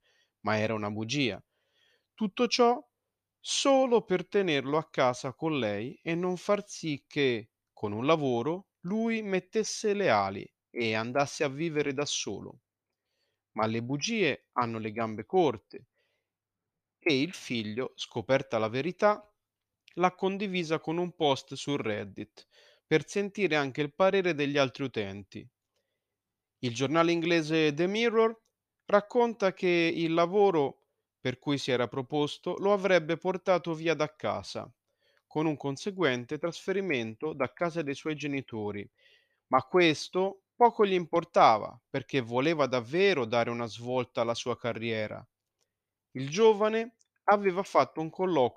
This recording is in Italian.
ma era una bugia. Tutto ciò solo per tenerlo a casa con lei e non far sì che con un lavoro lui mettesse le ali e andasse a vivere da solo ma le bugie hanno le gambe corte e il figlio, scoperta la verità, l'ha condivisa con un post su Reddit per sentire anche il parere degli altri utenti. Il giornale inglese The Mirror racconta che il lavoro per cui si era proposto lo avrebbe portato via da casa, con un conseguente trasferimento da casa dei suoi genitori, ma questo... Poco gli importava, perché voleva davvero dare una svolta alla sua carriera. Il giovane aveva fatto un